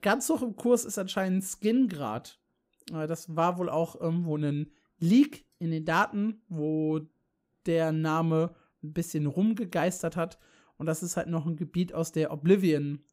ganz hoch im Kurs ist anscheinend Skin-Grad. Das war wohl auch irgendwo ein Leak in den Daten, wo der Name ein bisschen rumgegeistert hat. Und das ist halt noch ein Gebiet aus der